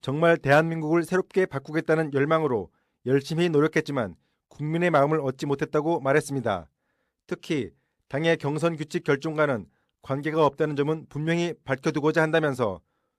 대한민국을 새롭게 바꾸겠다는 열망으로 열심히 노력했지만 국민의 마음을 얻지 못했다고 말했습니다. 특히 당의 경선 규칙 결정과는 관계가 없다는 점은 분명히 밝혀두고자 한다면서